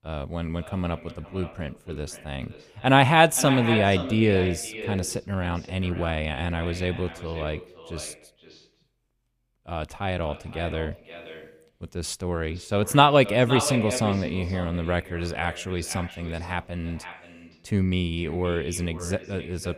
uh, when when coming up with the blueprint for this thing and i had some of the ideas kind of sitting around anyway and i was able to like just uh, tie it all together with this story. So it's not like every single song that you hear on the record is actually something that happened to me or is an exe- is a